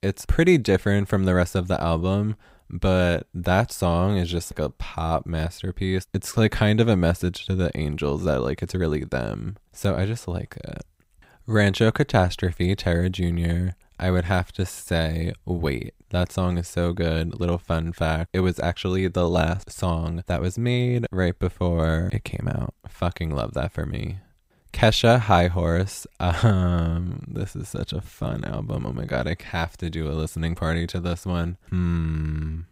It's pretty different from the rest of the album, but that song is just like a pop masterpiece. It's like kind of a message to the angels that like it's really them. So I just like it. Rancho Catastrophe Terra Junior I would have to say wait that song is so good little fun fact it was actually the last song that was made right before it came out fucking love that for me Kesha High Horse um this is such a fun album oh my god I have to do a listening party to this one hmm